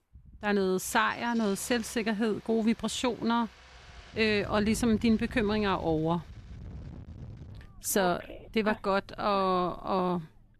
Der er noget sejr, noget selvsikkerhed, gode vibrationer, øh, og ligesom dine bekymringer er over. Så okay. det var godt at... Og, og